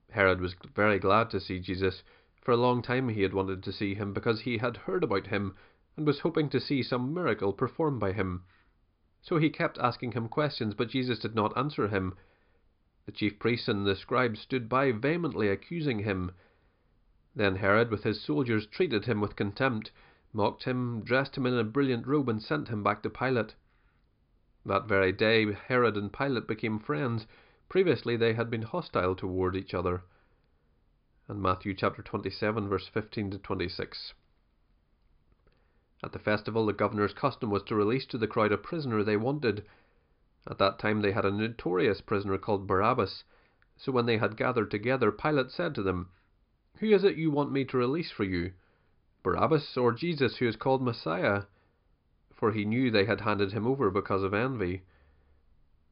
Herod was very glad to see Jesus. For a long time he had wanted to see him because he had heard about him and was hoping to see some miracle performed by him. So he kept asking him questions, but Jesus did not answer him. The chief priests and the scribes stood by, vehemently accusing him. Then Herod, with his soldiers, treated him with contempt, mocked him, dressed him in a brilliant robe, and sent him back to Pilate. That very day, Herod and Pilate became friends. Previously, they had been hostile toward each other. And Matthew chapter 27, verse 15 to 26. At the festival, the governor's custom was to release to the crowd a prisoner they wanted. At that time they had a notorious prisoner called Barabbas. So when they had gathered together, Pilate said to them, Who is it you want me to release for you, Barabbas or Jesus who is called Messiah? For he knew they had handed him over because of envy.